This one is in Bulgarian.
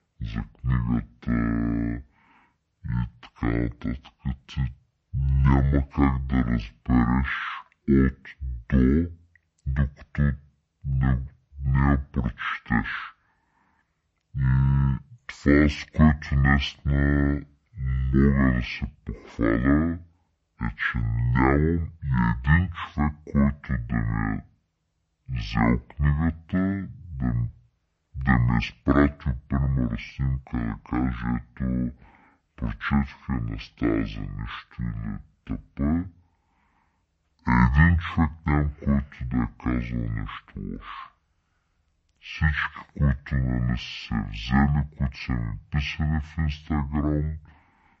за книгата и така нататък, ти няма как да разбереш от до, докато не, не я прочетеш. И това, с което несна мога да се похваля, е, че нямам и е един човек, който да ми е взел книгата, да да ми е примерно снимка да каже, ето, е на не стаза нещо или тъпа, е един човек няма, който да е казал нещо лошо. Всички, които нали, са се взели, които са ми писали в Инстаграм,